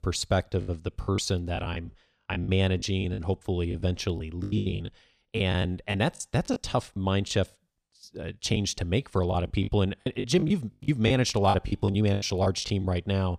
perspective of the person that i'm I'm managing and hopefully eventually leading and and that's that's a tough mind shift uh, change to make for a lot of people and uh, Jim you've you've managed a lot of people and you manage a large team right now